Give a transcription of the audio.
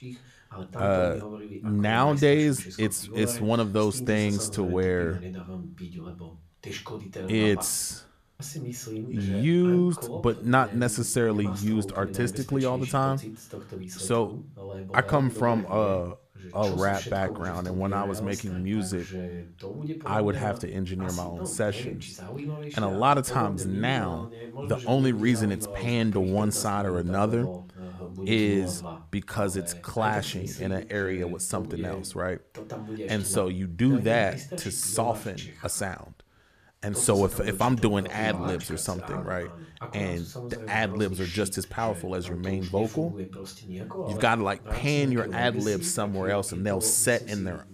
Uh, nowadays, it's it's one of those things to where it's used, but not necessarily used artistically all the time. So, I come from a a rap background, and when I was making music. I would have to engineer my own sessions. And a lot of times now, the only reason it's panned to one side or another is because it's clashing in an area with something else, right? And so you do that to soften a sound. And so if, if I'm doing ad libs or something, right? And the ad libs are just as powerful as your main vocal you've got to like pan your ad-libs somewhere else and they'll set in their